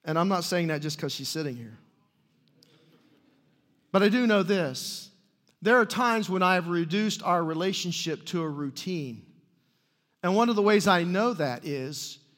And I'm not saying that just because she's sitting here. But I do know this there are times when I have reduced our relationship to a routine. And one of the ways I know that is